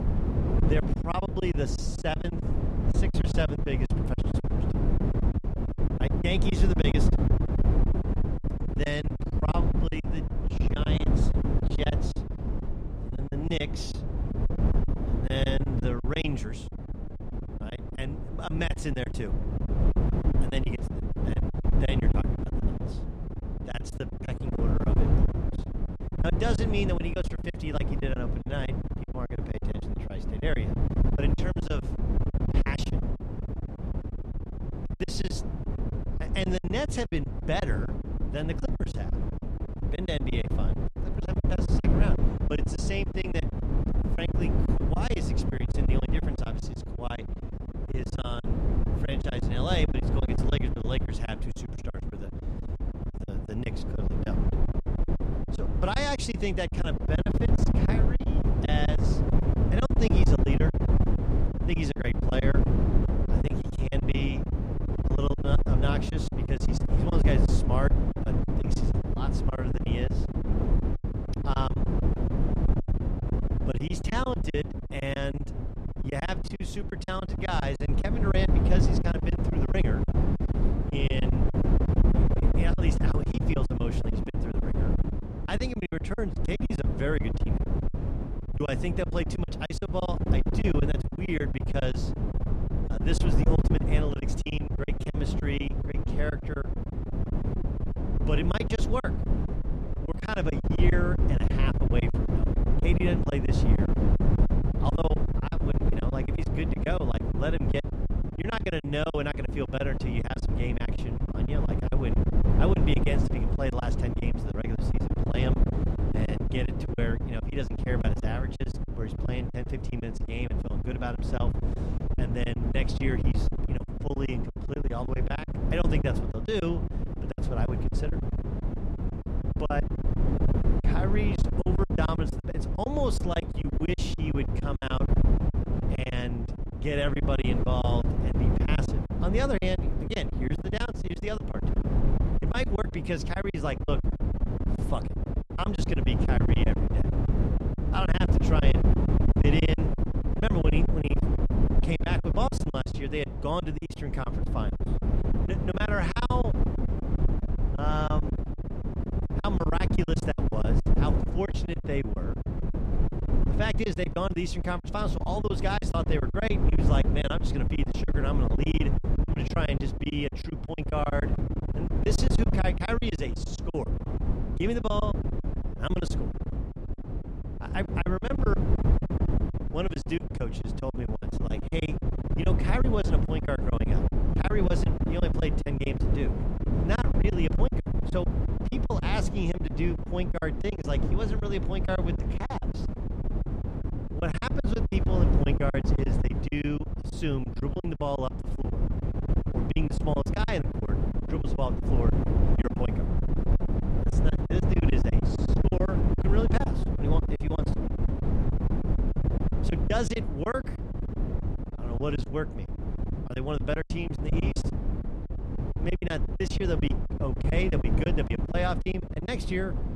they're probably the 7th 6th or 7th biggest professional sports team. Right? Yankees are the biggest, then probably the Giants and Jets, and then the Knicks, and then the Rangers, right? And a Mets in there too. And then you get to the then then you're talking about the Nets. That's the pecking order of importance. Now, it doesn't mean that when he goes for 50 like he did on opening night, people aren't going to pay attention to the tri state area. But in terms of passion, this is, and the Nets have been better than the Clippers have. They've been to NBA finals, Clippers haven't been past the second round. But it's the same thing that, frankly, Kawhi is experiencing. The only difference, obviously, is Kawhi is on franchise in LA, but he's going against the Lakers. But the Lakers have two superstars where the the, the Knicks clearly don't. So, but I actually think that kind of benefits Kyrie. As I don't think he's a leader. I think he's a great player. I think he can be a little obnoxious because he's he's one of those guys that's smart but thinks he's a lot smarter than he is. Um, but he's talented, and you have two super talented guys, and Kevin Durant because he's kind of been through the ringer in, in, in at least how he feels emotionally. He's been through the ringer. I think when he returns, Katie's a very good teammate. Do I think they'll play too much iso ball? I do, and that's weird because uh, this was the ultimate analytics team, great chemistry, great character, but it might just work. We're kind of a year and a half away from knowing. KD didn't play this year. Although I wouldn't, you know, like if he's good to go, like let him get you're not gonna know and not gonna feel better until you have some game action on you. Like I wouldn't I wouldn't be against if he can play the last ten games of the regular season, play them and get it to where, you know, if he doesn't care about his averages, where he's playing 10, 15 minutes a game and feeling good about himself, and then next year he's, you know, fully and completely all the way back. I don't think that's what they'll do, but that's what I would consider. But Kyrie's over dominance of the, it's almost like you wish he would come out. And get everybody involved and be passive. On the other hand, again, here's the downside. Here's the other part to it. It might work because Kyrie is like, look, fuck it. I'm just going to be Kyrie every day. I don't have to try and fit in. Remember when he, when he came back with Boston last year, they had gone to the Eastern Conference Finals. No, no matter how, um, how miraculous that was, how fortunate they were. The fact is, they'd gone to the Eastern Conference Finals. So all those guys thought they were great. And he was like, man, I'm just going to feed the sugar and I'm going to lead. I'm going to try and just be a true point guard. And this is who Ky- Kyrie is a scorer. Give me the ball and I'm going to score. I, I remember one of his Duke coaches told me once, like, hey, you know, Kyrie wasn't a point guard growing up. Kyrie wasn't, he only played 10 games at Duke. He's not really a point guard. So people asking him to do point guard things, like, he wasn't really a point guard with the Cavs. What happens with people in point guards is they do assume dribbling the ball up the floor and or being the smallest guy in the court who dribbles the ball up the floor, you're a point guard. And that's not this dude is a scorer who can really pass when he want, if he wants to. So does it work? I don't know what does work mean. Are they one of the better teams in the East? Maybe not. This year they'll be okay. They'll be good. They'll be a playoff team. And next year,